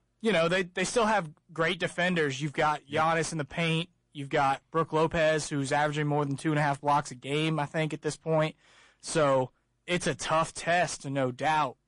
you know, they, they still have great defenders. You've got Giannis yep. in the paint. You've got Brooke Lopez, who's averaging more than two and a half blocks a game, I think, at this point. So it's a tough test, no doubt.